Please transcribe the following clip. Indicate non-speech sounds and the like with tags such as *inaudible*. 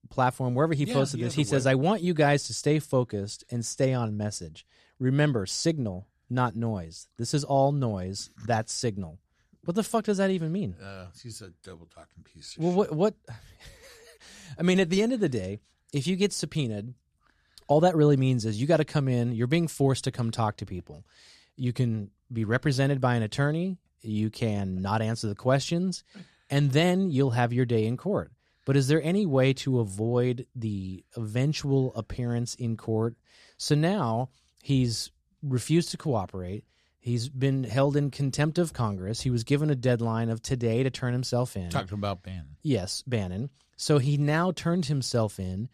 platform wherever he yeah, posted he this. He way. says, "I want you guys to stay focused and stay on message. Remember, signal, not noise. This is all noise. That's signal. What the fuck does that even mean? Uh, he's a double talking piece. Of well, shit. what? what- *laughs* I mean, at the end of the day, if you get subpoenaed, all that really means is you got to come in, you're being forced to come talk to people. You can be represented by an attorney, you can not answer the questions, and then you'll have your day in court. But is there any way to avoid the eventual appearance in court? So now he's refused to cooperate. He's been held in contempt of Congress. He was given a deadline of today to turn himself in. him about Bannon. Yes, Bannon. So he now turned himself in